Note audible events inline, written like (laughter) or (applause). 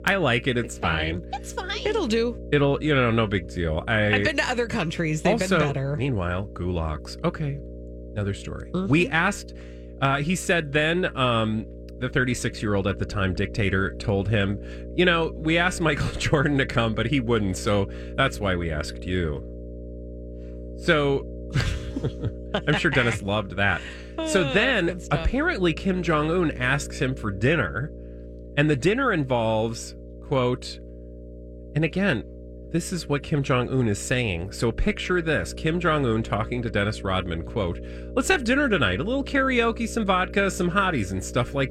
I like it. It's, it's fine. fine. It's fine. It'll do. It'll, you know, no big deal. I, I've been to other countries. They've also, been better. Meanwhile, gulags. Okay. Another story. Mm-hmm. We asked, uh, he said, then um, the 36 year old at the time dictator told him, you know, we asked Michael Jordan to come, but he wouldn't. So that's why we asked you. So. (laughs) (laughs) i'm sure dennis loved that so then oh, apparently kim jong-un asks him for dinner and the dinner involves quote and again this is what kim jong-un is saying so picture this kim jong-un talking to dennis rodman quote let's have dinner tonight a little karaoke some vodka some hotties and stuff